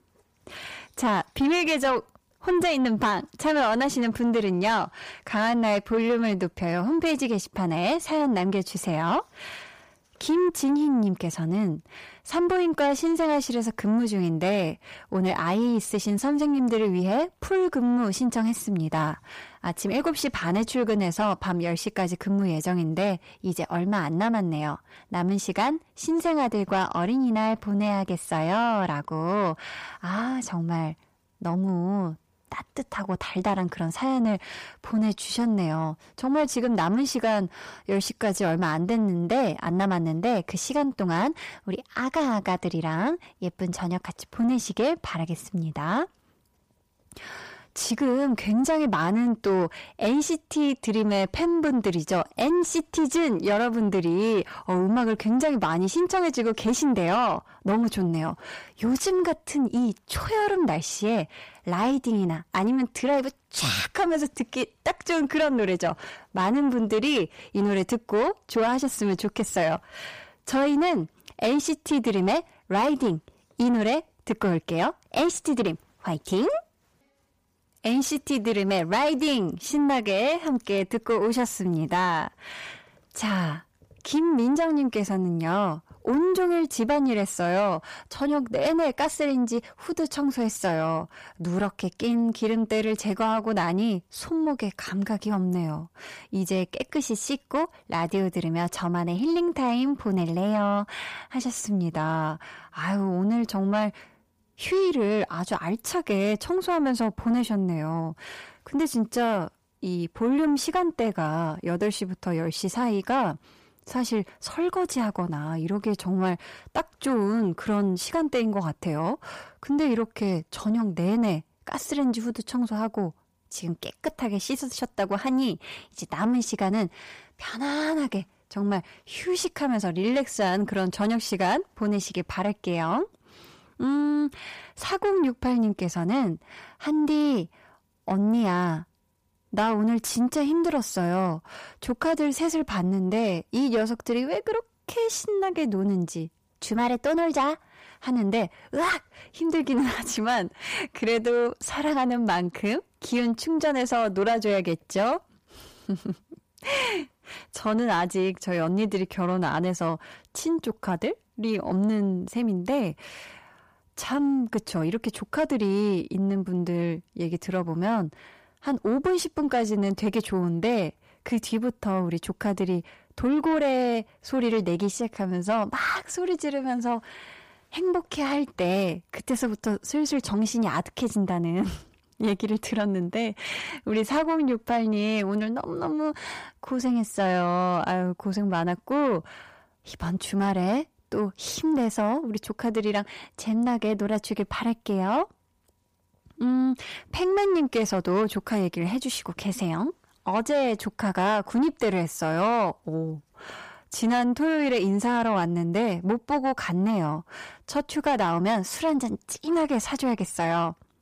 자 비밀계정 혼자 있는 방 참여 원하시는 분들은요. 강한 나의 볼륨을 높여요. 홈페이지 게시판에 사연 남겨주세요. 김진희님께서는 산부인과 신생아실에서 근무 중인데 오늘 아이 있으신 선생님들을 위해 풀 근무 신청했습니다. 아침 7시 반에 출근해서 밤 10시까지 근무 예정인데 이제 얼마 안 남았네요. 남은 시간 신생아들과 어린이날 보내야겠어요라고 아 정말 너무 따뜻하고 달달한 그런 사연을 보내 주셨네요. 정말 지금 남은 시간 10시까지 얼마 안 됐는데 안 남았는데 그 시간 동안 우리 아가아가들이랑 예쁜 저녁 같이 보내시길 바라겠습니다. 지금 굉장히 많은 또 NCT 드림의 팬분들이죠. n c t 즌 여러분들이 음악을 굉장히 많이 신청해 주고 계신데요. 너무 좋네요. 요즘 같은 이 초여름 날씨에 라이딩이나 아니면 드라이브 쫙 하면서 듣기 딱 좋은 그런 노래죠. 많은 분들이 이 노래 듣고 좋아하셨으면 좋겠어요. 저희는 NCT 드림의 라이딩 이 노래 듣고 올게요. NCT 드림 화이팅. NCT 드림의 라이딩 신나게 함께 듣고 오셨습니다. 자, 김민정 님께서는요. 온종일 집안일 했어요 저녁 내내 가스레인지 후드 청소했어요 누렇게 낀 기름때를 제거하고 나니 손목에 감각이 없네요 이제 깨끗이 씻고 라디오 들으며 저만의 힐링타임 보낼래요 하셨습니다 아유 오늘 정말 휴일을 아주 알차게 청소하면서 보내셨네요 근데 진짜 이 볼륨 시간대가 (8시부터) (10시) 사이가 사실, 설거지 하거나, 이러기에 정말 딱 좋은 그런 시간대인 것 같아요. 근데 이렇게 저녁 내내 가스렌지 후드 청소하고, 지금 깨끗하게 씻으셨다고 하니, 이제 남은 시간은 편안하게, 정말 휴식하면서 릴렉스한 그런 저녁 시간 보내시길 바랄게요. 음, 4068님께서는, 한디, 언니야. 나 오늘 진짜 힘들었어요. 조카들 셋을 봤는데, 이 녀석들이 왜 그렇게 신나게 노는지, 주말에 또 놀자 하는데, 으악! 힘들기는 하지만, 그래도 사랑하는 만큼 기운 충전해서 놀아줘야겠죠? 저는 아직 저희 언니들이 결혼 안 해서 친 조카들이 없는 셈인데, 참, 그쵸. 이렇게 조카들이 있는 분들 얘기 들어보면, 한 5분, 10분까지는 되게 좋은데, 그 뒤부터 우리 조카들이 돌고래 소리를 내기 시작하면서 막 소리 지르면서 행복해 할 때, 그때서부터 슬슬 정신이 아득해진다는 얘기를 들었는데, 우리 4068님, 오늘 너무너무 고생했어요. 아유, 고생 많았고, 이번 주말에 또 힘내서 우리 조카들이랑 잼나게 놀아주길 바랄게요. 음, 팽맨님께서도 조카 얘기를 해주시고 계세요. 어제 조카가 군 입대를 했어요. 오, 지난 토요일에 인사하러 왔는데 못 보고 갔네요. 첫 휴가 나오면 술 한잔 찐하게 사줘야겠어요.